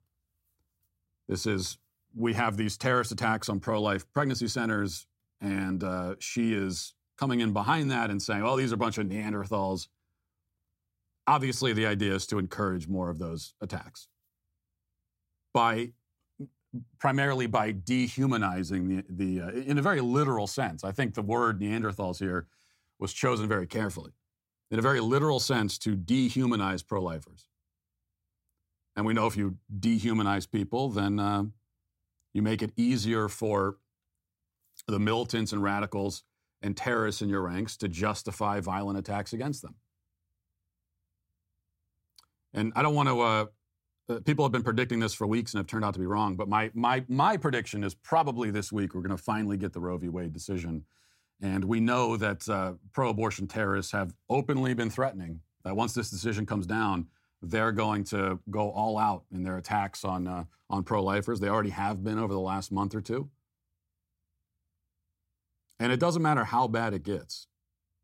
This is we have these terrorist attacks on pro life pregnancy centers, and uh, she is coming in behind that and saying, oh, well, these are a bunch of Neanderthals. Obviously, the idea is to encourage more of those attacks. By Primarily by dehumanizing the, the uh, in a very literal sense. I think the word Neanderthals here was chosen very carefully. In a very literal sense to dehumanize pro lifers. And we know if you dehumanize people, then uh, you make it easier for the militants and radicals and terrorists in your ranks to justify violent attacks against them. And I don't want to, uh, People have been predicting this for weeks and have turned out to be wrong. but my, my my prediction is probably this week we're going to finally get the Roe v Wade decision. and we know that uh, pro-abortion terrorists have openly been threatening that once this decision comes down, they're going to go all out in their attacks on uh, on pro-lifers. They already have been over the last month or two. And it doesn't matter how bad it gets.